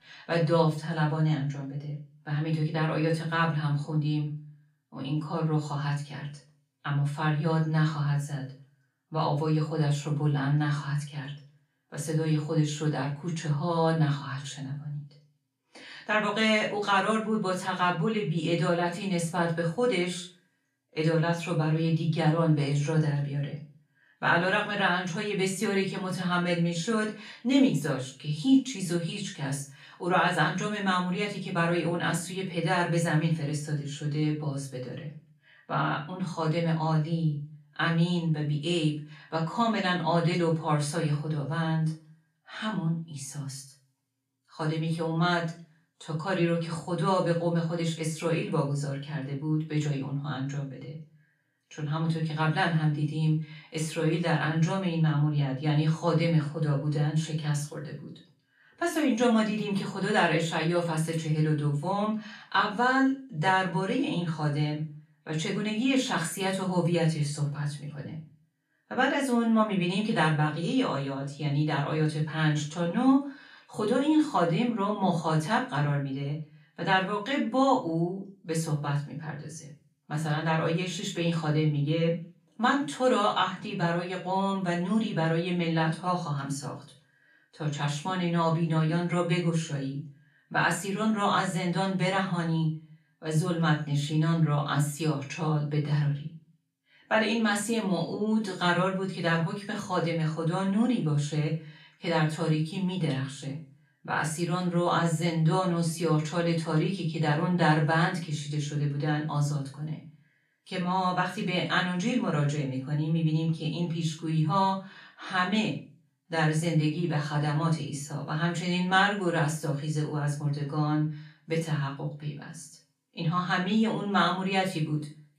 و داوطلبانه انجام بده و همینطور که در آیات قبل هم خوندیم او این کار رو خواهد کرد اما فریاد نخواهد زد و آوای خودش رو بلند نخواهد کرد و صدای خودش رو در کوچه ها نخواهد شنوانید. در واقع او قرار بود با تقبل بی ادالتی نسبت به خودش عدالت رو برای دیگران به اجرا در بیاره و علیرغم رقم رنج های بسیاری که متحمل می نمیگذاشت که هیچ چیز و هیچ کس او را از انجام معمولیتی که برای اون از سوی پدر به زمین فرستاده شده باز بداره و اون خادم عالی امین و بیعیب و کاملا عادل و پارسای خداوند همون ایساست. خادمی که اومد تا کاری رو که خدا به قوم خودش اسرائیل باگذار کرده بود به جای اونها انجام بده. چون همونطور که قبلا هم دیدیم اسرائیل در انجام این معمولیت یعنی خادم خدا بودن شکست خورده بود. پس اینجا ما دیدیم که خدا در اشعیا فصل چهل و دوم اول درباره این خادم و چگونگی شخصیت و هویتش صحبت میکنه. و بعد از اون ما می بینیم که در بقیه ای آیات یعنی در آیات 5 تا نو خدا این خادم رو مخاطب قرار میده و در واقع با او به صحبت می پردازه. مثلا در آیه شش به این خادم میگه من تو را عهدی برای قوم و نوری برای ملت ها خواهم ساخت تا چشمان نابینایان را بگشایی و اسیران را از زندان برهانی و ظلمت نشینان را از سیاه به دراری. بله این مسیح معود قرار بود که در حکم خادم خدا نوری باشه که در تاریکی می درخشه و اسیران را از زندان و سیاهچال تاریکی که در آن در بند کشیده شده بودن آزاد کنه. که ما وقتی به انانجیل مراجعه می کنیم می بینیم که این پیشگویی ها همه در زندگی به خدمات عیسی و همچنین مرگ و رستاخیز او از مردگان به تحقق پیوست. اینها همه اون معموریتی بود